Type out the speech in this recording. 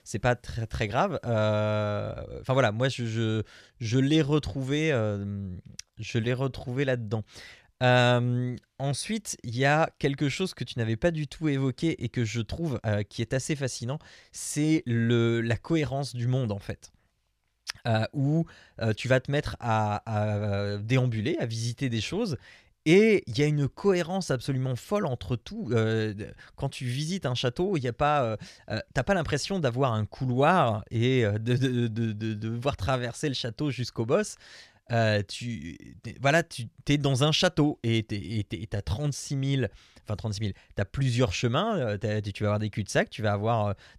c'est pas très, très grave. Enfin euh, voilà, moi je, je, je, l'ai retrouvé, euh, je l'ai retrouvé là-dedans. Euh, ensuite il y a quelque chose que tu n'avais pas du tout évoqué et que je trouve euh, qui est assez fascinant c'est le, la cohérence du monde en fait euh, où euh, tu vas te mettre à, à déambuler à visiter des choses et il y a une cohérence absolument folle entre tout euh, quand tu visites un château y a pas, euh, euh, t'as pas l'impression d'avoir un couloir et de, de, de, de, de voir traverser le château jusqu'au boss euh, tu es voilà, dans un château et tu as 36 000, enfin 36 000, tu as plusieurs chemins, tu vas avoir des cul-de-sac, tu vas avoir